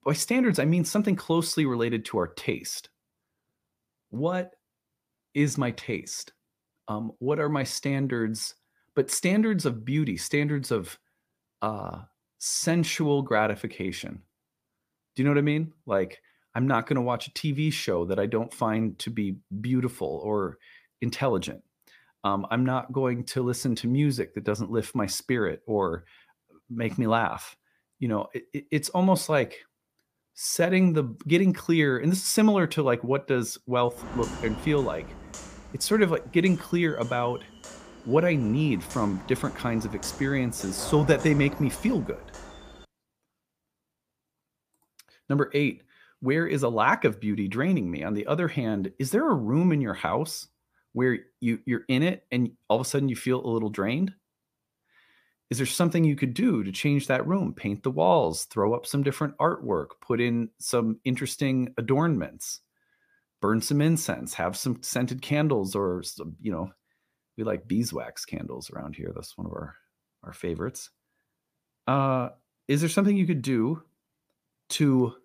by standards, I mean something closely related to our taste. What is my taste? Um, what are my standards? But standards of beauty, standards of uh, sensual gratification. Do you know what I mean? Like, I'm not going to watch a TV show that I don't find to be beautiful or intelligent. Um, I'm not going to listen to music that doesn't lift my spirit or make me laugh. You know, it, it's almost like, setting the getting clear and this is similar to like what does wealth look and feel like it's sort of like getting clear about what i need from different kinds of experiences so that they make me feel good number 8 where is a lack of beauty draining me on the other hand is there a room in your house where you you're in it and all of a sudden you feel a little drained is there something you could do to change that room? Paint the walls, throw up some different artwork, put in some interesting adornments, burn some incense, have some scented candles, or, some, you know, we like beeswax candles around here. That's one of our, our favorites. Uh, is there something you could do to